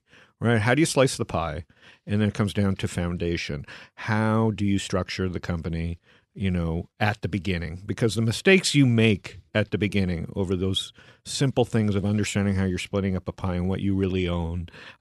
right? How do you slice the pie? And then it comes down to foundation. How do you structure the company? You know, at the beginning, because the mistakes you make at the beginning over those simple things of understanding how you're splitting up a pie and what you really own,